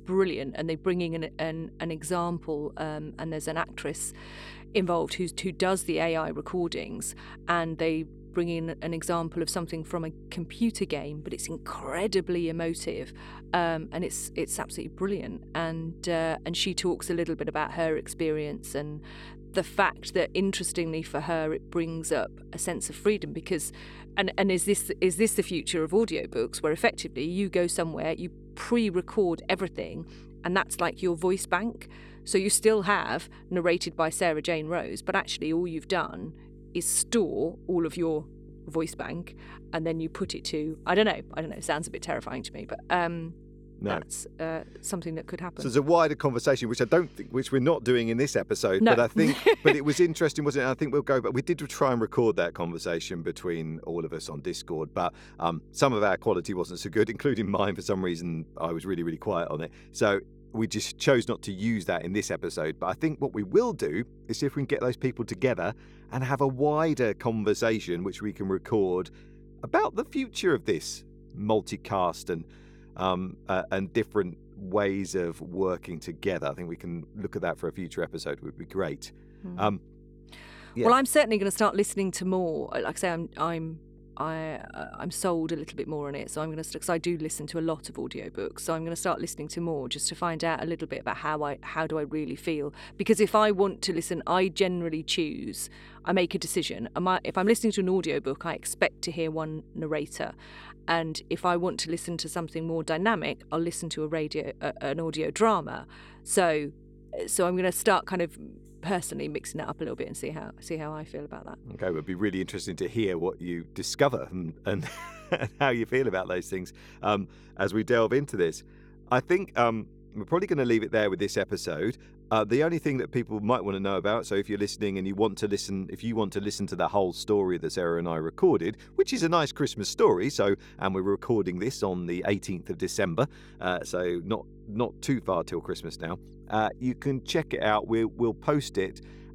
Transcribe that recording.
brilliant, and they bring in an an, an example, um, and there's an actress involved who's, who does the AI recordings, and they bring in an example of something from a computer game. But it's incredibly emotive, um, and it's it's absolutely brilliant, and uh, and she talks a little bit about her experience and. The fact that interestingly for her it brings up a sense of freedom because and and is this is this the future of audiobooks where effectively you go somewhere, you pre record everything, and that's like your voice bank. So you still have narrated by Sarah Jane Rose, but actually all you've done is store all of your voice bank and then you put it to I don't know, I don't know, sounds a bit terrifying to me, but um no. that's uh something that could happen So there's a wider conversation which i don't think which we're not doing in this episode no. but i think but it was interesting wasn't it i think we'll go but we did try and record that conversation between all of us on discord but um some of our quality wasn't so good including mine for some reason i was really really quiet on it so we just chose not to use that in this episode but i think what we will do is see if we can get those people together and have a wider conversation which we can record about the future of this multicast and um uh, and different ways of working together, I think we can look at that for a future episode it would be great mm. um yeah. well I'm certainly going to start listening to more like i say i'm i'm I, uh, i'm sold a little bit more on it so i'm going to start because i do listen to a lot of audiobooks so i'm going to start listening to more just to find out a little bit about how i how do i really feel because if i want to listen i generally choose i make a decision Am I, if i'm listening to an audiobook i expect to hear one narrator and if i want to listen to something more dynamic i'll listen to a radio uh, an audio drama so so i'm going to start kind of Personally, mixing it up a little bit and see how see how I feel about that. Okay, it would be really interesting to hear what you discover and, and, and how you feel about those things um, as we delve into this. I think um, we're probably going to leave it there with this episode. Uh, the only thing that people might want to know about, so if you're listening and you want to listen, if you want to listen to the whole story that Sarah and I recorded, which is a nice Christmas story, so and we're recording this on the 18th of December, uh, so not not too far till Christmas now. Uh, you can check it out. We, we'll post it